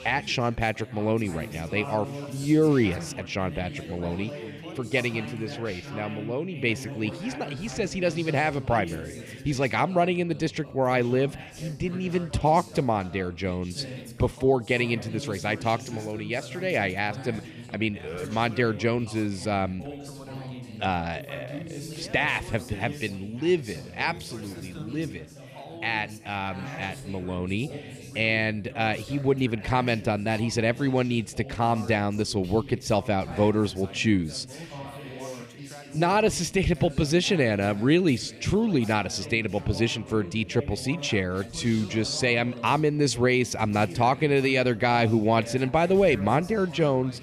at Sean Patrick Maloney right now. They are furious at Sean Patrick Maloney for getting into this race. Now, Maloney basically, he's not. He says he doesn't even have a primary. He's like I'm running in the district where I live. He didn't even talk to Mondaire Jones before getting into this race. I talked to Maloney yesterday. I asked him, I mean uh, Mondaire Jones's um uh staff have have been livid, absolutely livid at um, at Maloney and uh, he wouldn't even comment on that. He said everyone needs to calm down. This will work itself out. Voters will choose. Not a sustainable position, Anna. Really, truly, not a sustainable position for a Triple chair to just say, "I'm I'm in this race. I'm not talking to the other guy who wants it." And by the way, Mondaire Jones